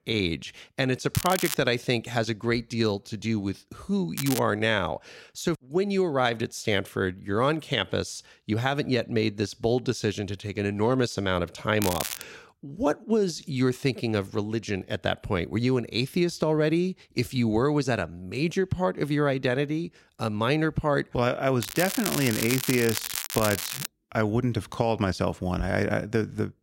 age. And it's a project that I think has a great deal to do with who you are now. So, when you arrived at Stanford, you're on campus, you haven't yet made this bold decision to take an enormous amount of time off. What was your thinking of religion at that point? Were you an atheist already? If you were, was that a major part of your identity, a minor part? Well, I was definitely an atheist, but i wouldn't have called myself one I, I, the, the